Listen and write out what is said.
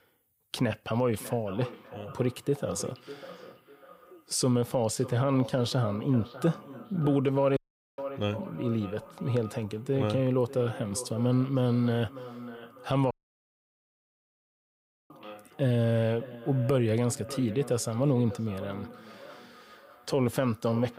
knäpp. Han var ju farlig. Mm. På riktigt alltså. Så en facit till han kanske han inte. Borde varit Nej. i livet helt enkelt. Det Nej. kan ju låta hemskt. Va? Men, men eh, han, var, Eh, och började ganska tidigt. Alltså, han var nog inte mer än 12-15